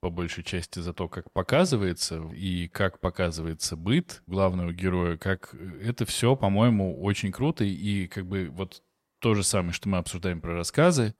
по большей части за то, как показывается и как показывается быт главного героя, как это все, по-моему, очень круто и как бы вот... То же самое, что мы обсуждаем про рассказы.